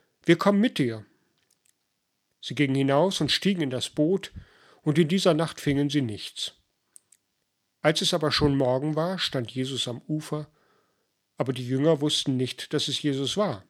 wir kommen mit dir. Sie gingen hinaus und stiegen in das Boot, und in dieser Nacht fingen sie nichts. Als es aber schon Morgen war, stand Jesus am Ufer, aber die Jünger wussten nicht, dass es Jesus war.